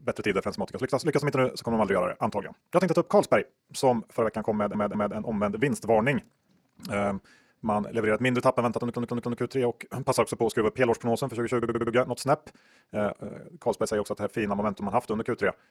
bättre tider för Encematica. Lyckas, lyckas de inte nu så kommer de aldrig göra det, antagligen. Jag tänkte ta upp Carlsberg som förra veckan kom med en omvänd vinstvarning. Eh, man levererar ett mindre tapp än väntat under Q3 och passar också på att skruva upp för 2020 något snäpp. Carlsberg eh, säger också att det här fina momentum man haft under Q3